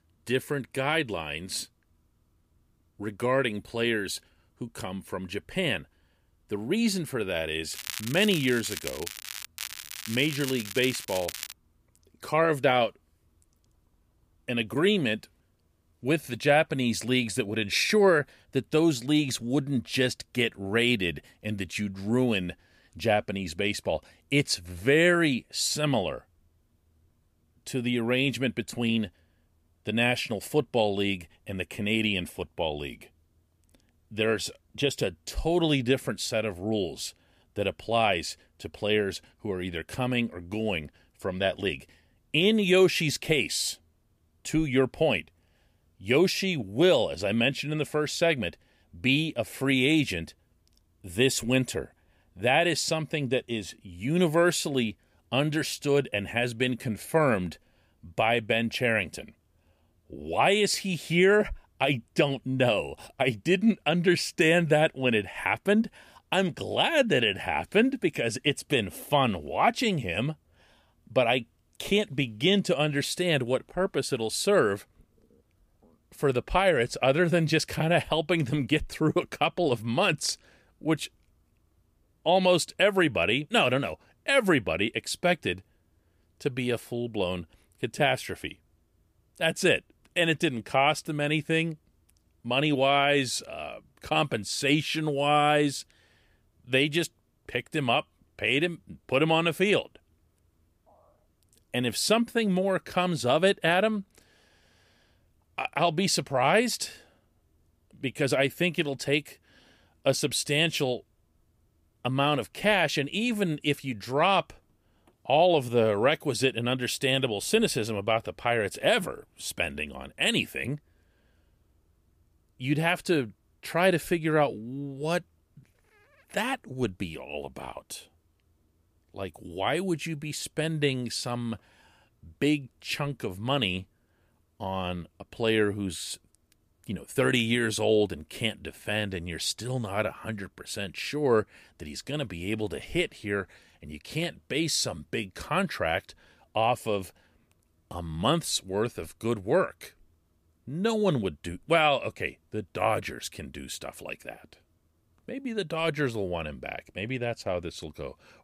different guidelines regarding players who come from Japan. The reason for that is many years ago, Major League Baseball carved out an agreement. With the Japanese leagues that would ensure that those leagues wouldn't just get raided and that you'd ruin Japanese baseball. It's very similar to the arrangement between the National Football League and the Canadian Football League. There's just a totally different set of rules that applies to players who are either coming or going from that league. In Yoshi's case, to your point, Yoshi will, as I mentioned in the first segment, be a free agent this winter. That is something that is universally understood and has been confirmed by Ben Charrington. Why is he here? I don't know. I didn't understand that when it happened. I'm glad that it happened because it's been fun watching him, but I can't begin to understand what purpose it'll serve. For the pirates, other than just kind of helping them get through a couple of months, which almost everybody—no, no, no—everybody expected to be a full-blown catastrophe. That's it, and it didn't cost them anything, money-wise, uh, compensation-wise. They just picked him up, paid him, and put him on the field, and if something more comes of it, Adam. I'll be surprised because I think it'll take a substantial amount of cash. And even if you drop all of the requisite and understandable cynicism about the pirates ever spending on anything, you'd have to try to figure out what that would be all about. Like, why would you be spending some big chunk of money? On a player who's, you know, 30 years old and can't defend, and you're still not 100% sure that he's going to be able to hit here, and you can't base some big contract off of a month's worth of good work. No one would do well. Okay, the Dodgers can do stuff like that. Maybe the Dodgers will want him back. Maybe that's how this will go.